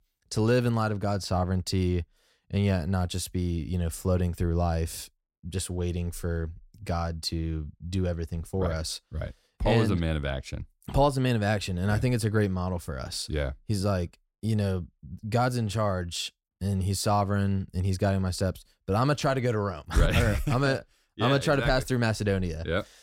to live in light of God's sovereignty and yet not just be, you know, floating through life just waiting for God to do everything for right. us. Right. Paul and is a man of action. Paul's a man of action, and right. I think it's a great model for us. Yeah. He's like, you know, God's in charge and he's sovereign and he's guiding my steps, but I'm gonna try to go to Rome. Right. I'm gonna yeah, I'm gonna try yeah, to pass through Macedonia.